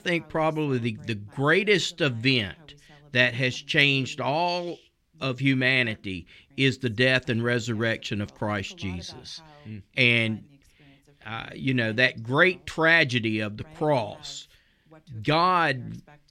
think probably the, the greatest event that has changed all of humanity is the death and resurrection of Christ Jesus mm. and uh, you know that great tragedy of the cross god